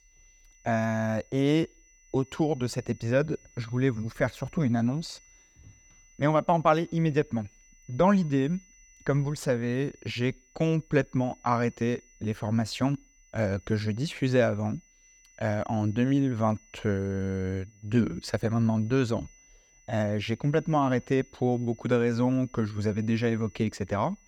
et autour de cet épisode, je voulais vous faire surtout une annonce, mais on ne va pas en parler immédiatement. Dans l'idée... Comme vous le savez, j'ai complètement arrêté les formations euh, que je diffusais avant euh, en 2022. Ça fait maintenant deux ans. Euh, j'ai complètement arrêté pour beaucoup de raisons que je vous avais déjà évoquées, etc.